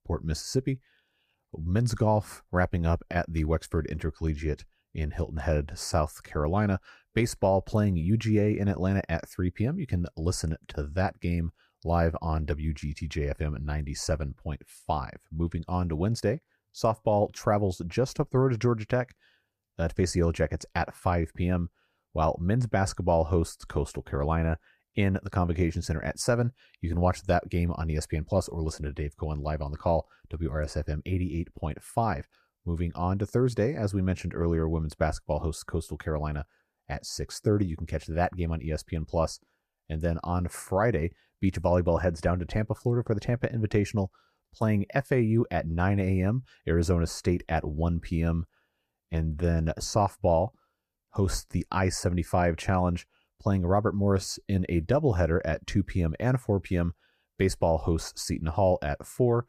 Mississippi. Men's golf wrapping up at the Wexford Intercollegiate in Hilton Head, South Carolina. Baseball playing UGA in Atlanta at 3 p.m. You can listen to that game live on WGTJFM 97.5. Moving on to Wednesday, softball travels just up the road to Georgia Tech at Face the Yellow Jackets at 5 p.m., while men's basketball hosts Coastal Carolina in the convocation center at 7 you can watch that game on espn plus or listen to dave cohen live on the call wrsfm 88.5 moving on to thursday as we mentioned earlier women's basketball hosts coastal carolina at 6.30 you can catch that game on espn plus and then on friday beach volleyball heads down to tampa florida for the tampa invitational playing fau at 9 a.m arizona state at 1 p.m and then softball hosts the i-75 challenge Playing Robert Morris in a doubleheader at two p.m. and four p.m. Baseball hosts Seton Hall at four,